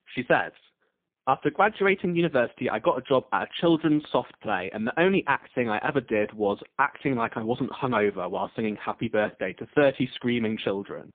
she says, After graduating university, I got a job at a children's soft play, and the only acting I ever did was acting like I wasn't hungover while singing happy birthday to 30 screaming children.